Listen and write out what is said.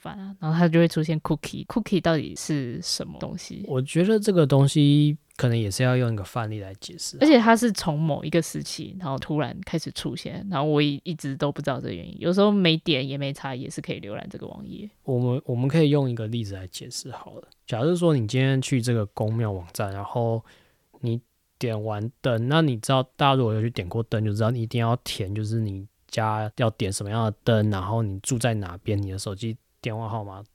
啊，然后它就会出现 cookie，cookie cookie 到底是什么东西？我觉得这个东西可能也是要用一个范例来解释，而且它是从某一个时期，然后突然开始出现，然后我一一直都不知道这个原因，有时候没点也没查也是可以浏览这个网页。我们我们可以用一个例子来解释好了，假设说你今天去这个公庙网站，然后点完灯，那你知道大家如果有去点过灯，就知道你一定要填，就是你家要点什么样的灯，然后你住在哪边，你的手机电话号码